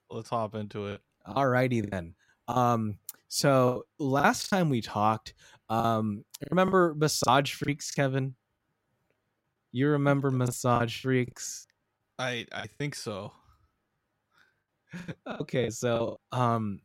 let's, let's hop into it Alrighty then, um, so last time we talked, um remember massage freaks, Kevin? you remember yeah. massage freaks i I think so. Okay, so um,